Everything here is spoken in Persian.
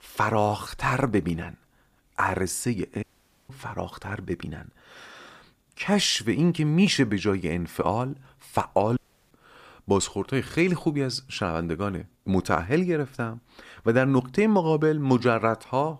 فراختر ببینن عرصه فراختر ببینن کشف این که میشه به جای انفعال فعال بازخوردهای خیلی خوبی از شنوندگان متعهل گرفتم و در نقطه مقابل مجردها